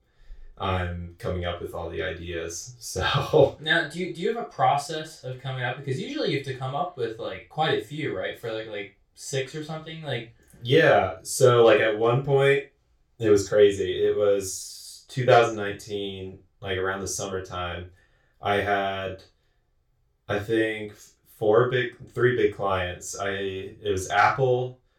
i'm coming up with all the ideas so now do you, do you have a process of coming up because usually you have to come up with like quite a few right for like like six or something like yeah so like at one point it was crazy it was 2019 like around the summertime i had i think four big three big clients i it was apple